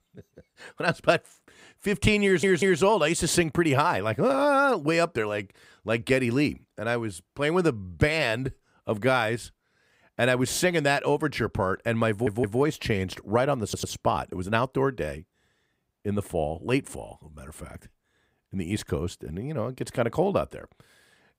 when I was about fifteen years old, I used to sing pretty high, like ah, way up there, like like Getty Lee. And I was playing with a band of guys, and I was singing that overture part, and my voice changed right on the spot. It was an outdoor day in the fall, late fall, as a matter of fact, in the East Coast, and you know it gets kind of cold out there.